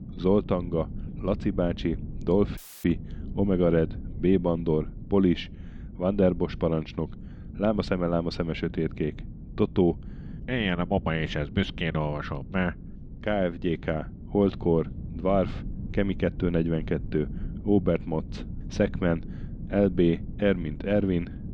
Zoltanga, Laci bácsi, Dolfi, Omega Red, B. Bandor, Polis, Vanderbos parancsnok, Láma szeme, láma sötétkék, Totó, a baba és ez büszkén olvasom, be KFGK, Holdkor, Dwarf, Kemi242, Obert Motz, Szekmen, LB, Ermint Erwin,